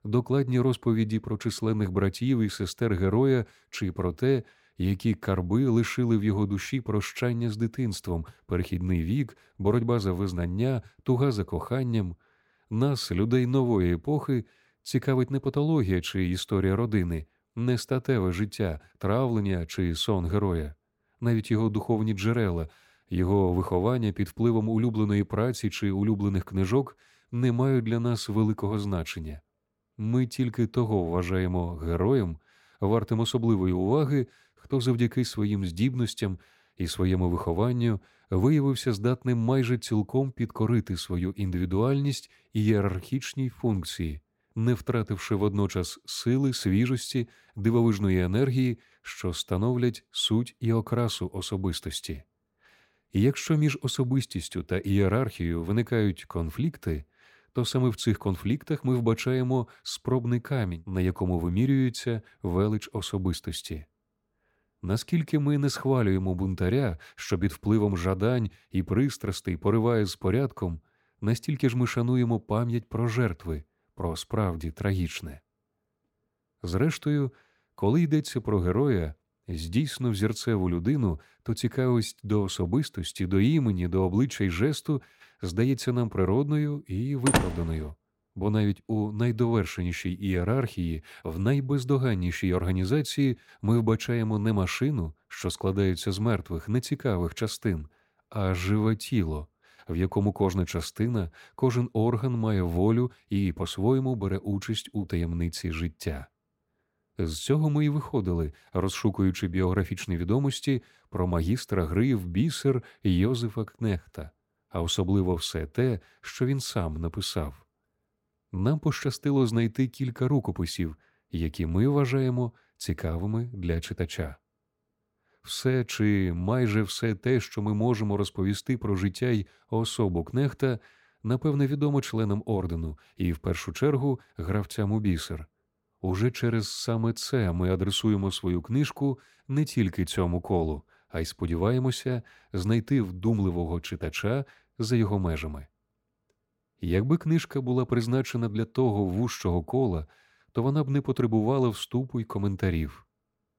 Докладні розповіді про численних братів і сестер героя чи про те, які карби лишили в його душі прощання з дитинством, перехідний вік, боротьба за визнання, туга за коханням. Нас, людей нової епохи, цікавить не патологія чи історія родини, не статеве життя, травлення чи сон героя, навіть його духовні джерела, його виховання під впливом улюбленої праці чи улюблених книжок не мають для нас великого значення. Ми тільки того вважаємо героєм, вартим особливої уваги, хто завдяки своїм здібностям і своєму вихованню виявився здатним майже цілком підкорити свою індивідуальність ієрархічні функції, не втративши водночас сили, свіжості, дивовижної енергії, що становлять суть і окрасу особистості. Якщо між особистістю та ієрархією виникають конфлікти, то саме в цих конфліктах ми вбачаємо спробний камінь, на якому вимірюється велич особистості. Наскільки ми не схвалюємо бунтаря, що під впливом жадань і пристрастей пориває з порядком, настільки ж ми шануємо пам'ять про жертви про справді трагічне. Зрештою, коли йдеться про героя. Здійснив зірцеву людину, то цікавість до особистості, до імені, до обличчя й жесту здається нам природною і виправданою, бо навіть у найдовершенішій ієрархії, в найбездоганнішій організації ми вбачаємо не машину, що складається з мертвих, нецікавих частин, а живе тіло, в якому кожна частина, кожен орган має волю і по-своєму бере участь у таємниці життя. З цього ми й виходили, розшукуючи біографічні відомості про магістра гри в «Бісер» Йозефа Кнехта, а особливо все те, що він сам написав. Нам пощастило знайти кілька рукописів, які ми вважаємо цікавими для читача. Все чи майже все те, що ми можемо розповісти про життя й особу кнехта, напевне, відомо членам ордену і в першу чергу гравцям у бісер. Уже через саме це ми адресуємо свою книжку не тільки цьому колу, а й сподіваємося знайти вдумливого читача за його межами. Якби книжка була призначена для того вущого кола, то вона б не потребувала вступу й коментарів.